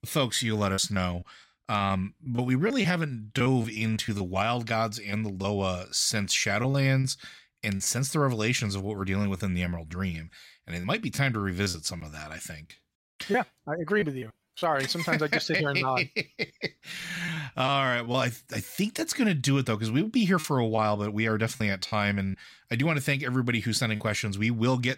folks, you let us know. Um, but we really haven't dove into the Wild Gods and the Loa since Shadowlands and since the revelations of what we're dealing with in the Emerald Dream, and it might be time to revisit some of that, I think. Yeah, I agree with you. Sorry, sometimes I just sit here and nod. all right well i, th- I think that's going to do it though because we'll be here for a while but we are definitely at time and i do want to thank everybody who's sending questions we will get